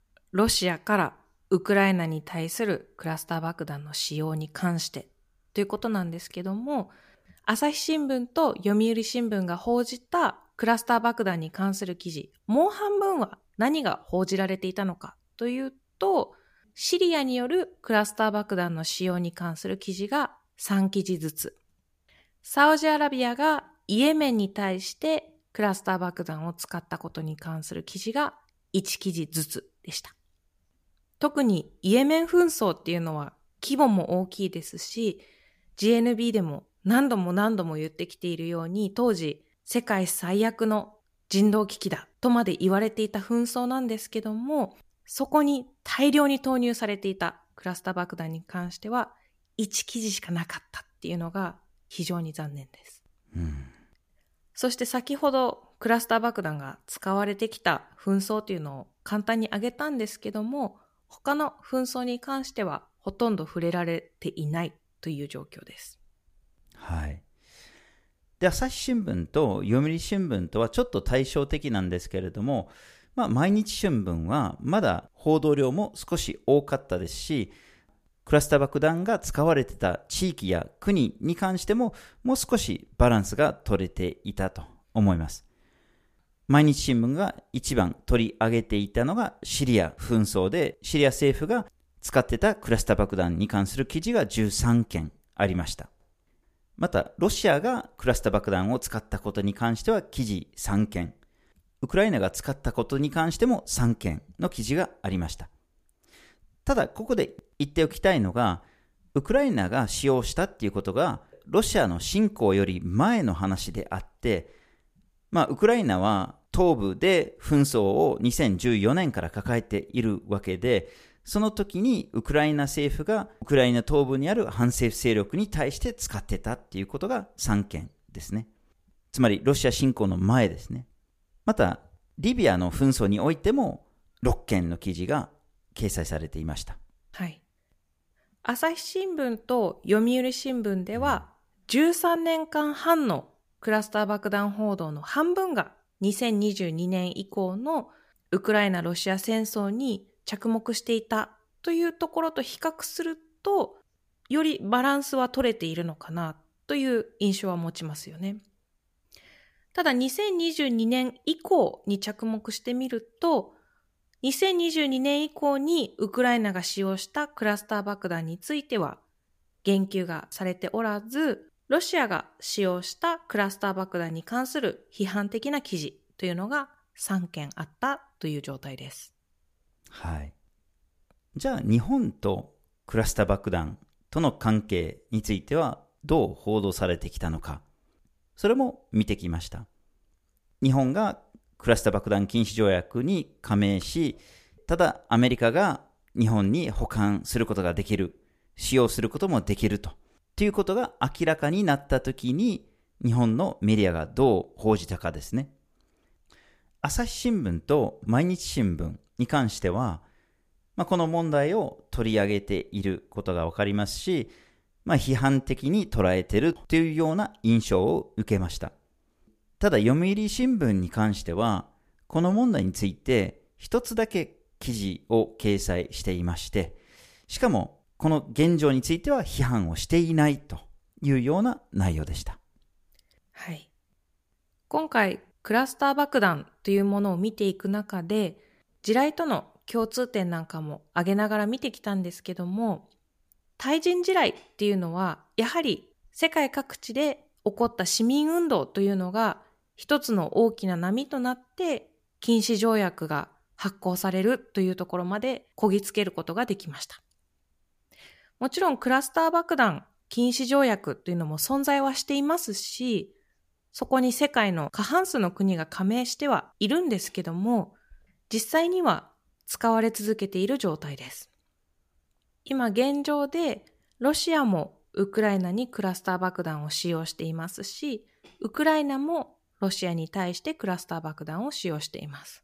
ロシアからウクライナに対するクラスター爆弾の使用に関してということなんですけども朝日新聞と読売新聞が報じたクラスター爆弾に関する記事もう半分は何が報じられていたのかというと。シリアによるクラスター爆弾の使用に関する記事が3記事ずつサウジアラビアがイエメンに対してクラスター爆弾を使ったことに関する記事が1記事ずつでした特にイエメン紛争っていうのは規模も大きいですし GNB でも何度も何度も言ってきているように当時世界最悪の人道危機だとまで言われていた紛争なんですけども。そこに大量に投入されていたクラスター爆弾に関しては1記事しかなかったっていうのが非常に残念です、うん、そして先ほどクラスター爆弾が使われてきた紛争というのを簡単に挙げたんですけども他の紛争に関してはほとんど触れられていないという状況ですはいで朝日新聞と読売新聞とはちょっと対照的なんですけれどもまあ、毎日新聞はまだ報道量も少し多かったですしクラスター爆弾が使われていた地域や国に関してももう少しバランスが取れていたと思います毎日新聞が一番取り上げていたのがシリア紛争でシリア政府が使ってたクラスター爆弾に関する記事が13件ありましたまたロシアがクラスター爆弾を使ったことに関しては記事3件ウクライナが使ったことに関しても3件の記事がありましたただここで言っておきたいのがウクライナが使用したっていうことがロシアの侵攻より前の話であって、まあ、ウクライナは東部で紛争を2014年から抱えているわけでその時にウクライナ政府がウクライナ東部にある反政府勢力に対して使ってたっていうことが3件ですねつまりロシア侵攻の前ですねまたリビアの紛争においても6件の記事が掲載されていました、はい、朝日新聞と読売新聞では13年間半のクラスター爆弾報道の半分が2022年以降のウクライナ・ロシア戦争に着目していたというところと比較するとよりバランスは取れているのかなという印象は持ちますよね。ただ2022年以降に着目してみると2022年以降にウクライナが使用したクラスター爆弾については言及がされておらずロシアが使用したクラスター爆弾に関する批判的な記事というのが3件あったという状態です。はい、じゃあ日本とクラスター爆弾との関係についてはどう報道されてきたのか。それも見てきました。日本がクラスター爆弾禁止条約に加盟しただアメリカが日本に保管することができる使用することもできるとということが明らかになったときに日本のメディアがどう報じたかですね朝日新聞と毎日新聞に関しては、まあ、この問題を取り上げていることがわかりますしまあ、批判的に捉えて,るっていいるううような印象を受けました,ただ読売新聞に関してはこの問題について一つだけ記事を掲載していましてしかもこの現状については批判をしていないというような内容でした、はい、今回クラスター爆弾というものを見ていく中で地雷との共通点なんかも挙げながら見てきたんですけども。対人地雷っていうのは、やはり世界各地で起こった市民運動というのが一つの大きな波となって、禁止条約が発行されるというところまでこぎつけることができました。もちろんクラスター爆弾禁止条約というのも存在はしていますし、そこに世界の過半数の国が加盟してはいるんですけども、実際には使われ続けている状態です。今現状でロシアもウクライナにクラスター爆弾を使用していますしウクライナもロシ